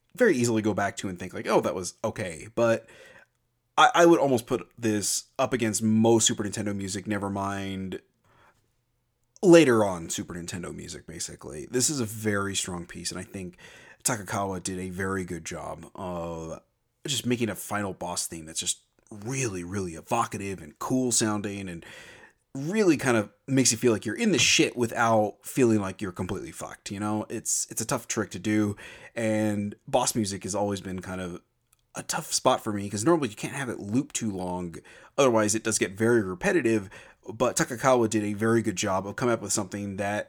very easily go back to and think like, "Oh, that was okay." But I-, I would almost put this up against most Super Nintendo music. Never mind later on Super Nintendo music. Basically, this is a very strong piece, and I think Takakawa did a very good job of just making a final boss theme that's just really, really evocative and cool sounding and really kind of makes you feel like you're in the shit without feeling like you're completely fucked. You know, it's it's a tough trick to do. And boss music has always been kind of a tough spot for me because normally you can't have it loop too long. Otherwise it does get very repetitive. But Takakawa did a very good job of coming up with something that